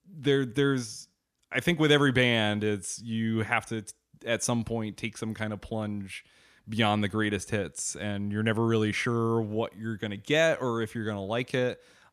there, there's. I think with every band, it's you have to at some point take some kind of plunge beyond the greatest hits, and you're never really sure what you're gonna get or if you're gonna like it.